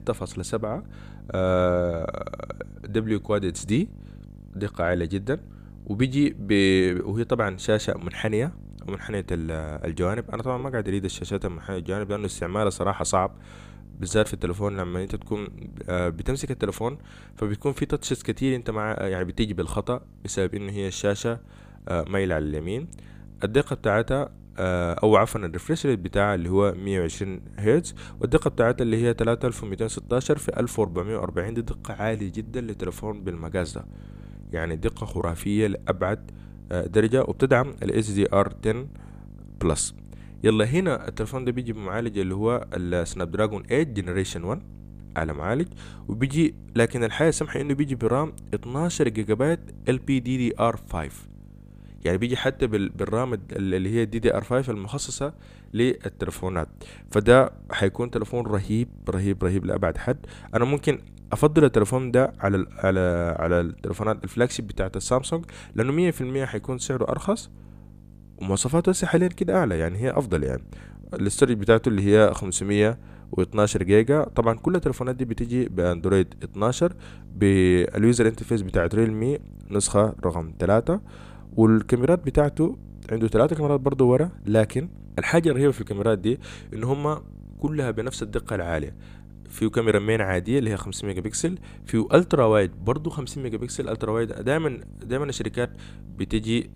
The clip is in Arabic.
فاصلة سبعة دبليو كواد اتش دي دقة عالية جدا وبيجي ب... وهي طبعا شاشة منحنية ومنحنية الجوانب انا طبعا ما قاعد اريد الشاشات منحنية الجوانب لانه استعمالها صراحة صعب بالذات في التلفون لما انت تكون بتمسك التلفون فبيكون في تاتشز كتير انت مع يعني بتيجي بالخطا بسبب انه هي الشاشة مايلة على اليمين الدقة بتاعتها او عفوا الريفرش ريت بتاعها اللي هو مية وعشرين هرتز والدقة بتاعتها اللي هي تلاتة الف وميتين ستاشر في الف واربعمية واربعين دقة عالية جدا لتلفون بالمجازة يعني دقة خرافية لأبعد درجة وبتدعم الاس r 10 بلس يلا هنا التليفون ده بيجي بمعالج اللي هو السناب دراجون 8 جنريشن 1 على معالج وبيجي لكن الحياه السامحه انه بيجي برام 12 جيجا بايت 5 يعني بيجي حتى بالرام اللي هي دي 5 المخصصه للتليفونات فده حيكون تليفون رهيب رهيب رهيب لابعد حد انا ممكن افضل التليفون ده على على على التليفونات بتاعت السامسونج لانه مية في المية حيكون سعره ارخص ومواصفاته هسه حاليا كده اعلى يعني هي افضل يعني الستوري بتاعته اللي هي خمسمية و جيجا طبعا كل التليفونات دي بتيجي باندرويد 12 باليوزر انترفيس بتاع ريلمي نسخه رقم 3 والكاميرات بتاعته عنده ثلاثة كاميرات برضه ورا لكن الحاجه الرهيبه في الكاميرات دي ان هما كلها بنفس الدقه العاليه فيه كاميرا مين عادية اللي هي خمسين ميجا بكسل فيه ألترا وايد برضو خمسين ميجا بكسل ألترا وايد دائما دائما الشركات بتجي